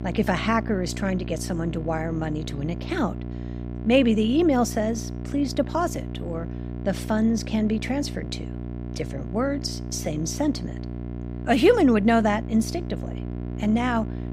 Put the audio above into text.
Like if a hacker is trying to get someone to wire money to an account. Maybe the email says, please deposit, or the funds can be transferred to. Different words, same sentiment. A human would know that instinctively. And now